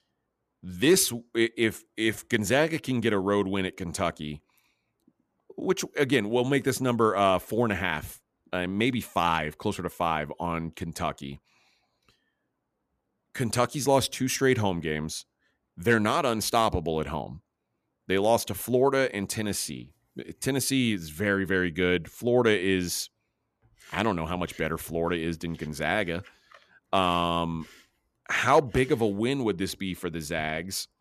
this if if gonzaga can get a road win at kentucky which again, we'll make this number uh, four and a half, uh, maybe five, closer to five on Kentucky. Kentucky's lost two straight home games. They're not unstoppable at home. They lost to Florida and Tennessee. Tennessee is very, very good. Florida is, I don't know how much better Florida is than Gonzaga. Um, how big of a win would this be for the Zags?